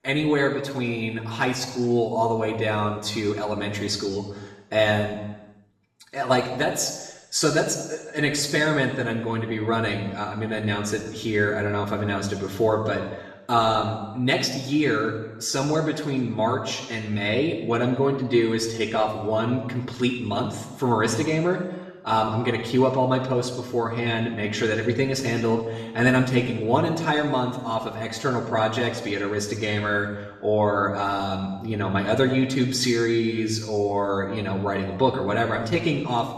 anywhere between high school all the way down to elementary school. And like that's so that's an experiment that I'm going to be running. Uh, I'm going to announce it here. I don't know if I've announced it before, but um, next year, somewhere between March and May, what I'm going to do is take off one complete month from Arista Gamer. Um, I'm gonna queue up all my posts beforehand. Make sure that everything is handled, and then I'm taking one entire month off of external projects, be it Arista Gamer or um, you know my other YouTube series or you know writing a book or whatever. I'm taking off